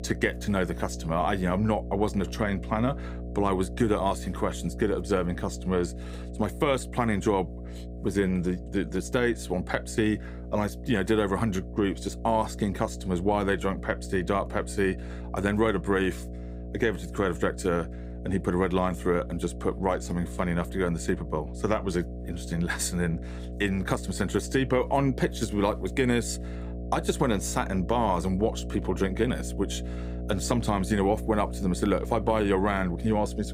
to get to know the customer. I, you know, I'm not I wasn't a trained planner, but I was good at asking questions, good at observing customers. So my first planning job was in the the, the States on Pepsi, and I you know, did over hundred groups just asking customers why they drank Pepsi, dark Pepsi. I then wrote a brief, I gave it to the creative director. And he put a red line through it and just put write something funny enough to go in the Super Bowl. So that was an interesting lesson in in customer centricity. But on pictures we like with Guinness, I just went and sat in bars and watched people drink Guinness. Which and sometimes you know off went up to them and said, look, if I buy your round, well, can you ask me